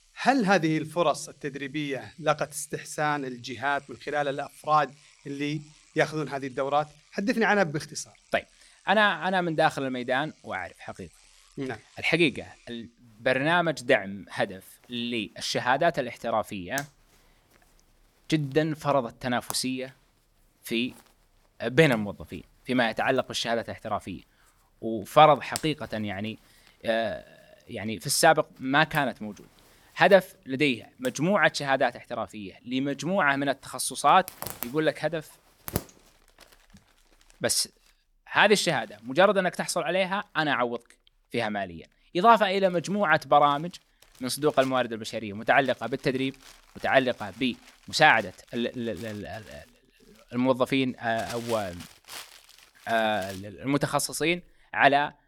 هل هذه الفرص التدريبيه لقت استحسان الجهات من خلال الافراد اللي ياخذون هذه الدورات؟ حدثني عنها باختصار. طيب انا انا من داخل الميدان واعرف حقيقه. م- الحقيقه البرنامج دعم هدف للشهادات الاحترافيه جدا فرض التنافسيه في بين الموظفين فيما يتعلق بالشهادات الاحترافيه. وفرض حقيقة يعني يعني في السابق ما كانت موجودة. هدف لديه مجموعة شهادات احترافية لمجموعة من التخصصات يقول لك هدف بس هذه الشهادة مجرد انك تحصل عليها انا اعوضك فيها ماليا، اضافة الى مجموعة برامج من صدوق الموارد البشرية متعلقة بالتدريب، متعلقة بمساعدة الموظفين او المتخصصين على